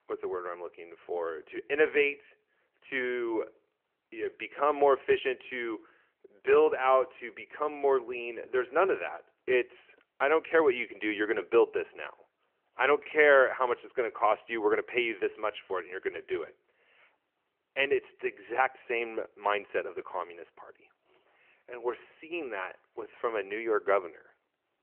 what's the word I'm looking for to innovate to you know, become more efficient to build out to become more lean there's none of that it's i don't care what you can do you're going to build this now i don't care how much it's going to cost you we're going to pay you this much for it and you're going to do it and it's the exact same mindset of the communist party. And we're seeing that with from a New York governor.